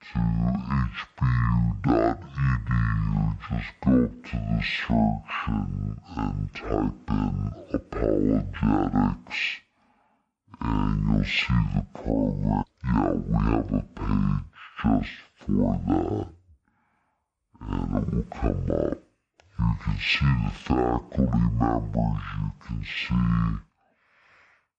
to hbu.edu just go up to the search and and type in apologetics and you'll see the program yeah we have a page just for that and it will come up you can see the faculty members you can see